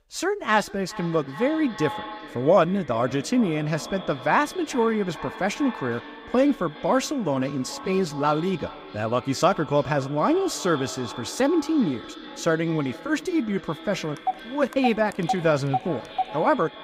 certain aspects can look very different. For one, the Argentinian has spent the vast majority of his professional career playing for Barcelona in Spain's La Liga. That lucky soccer club has Lionel's services for 17 years, starting when he first debuted professionally way back in 2004. However,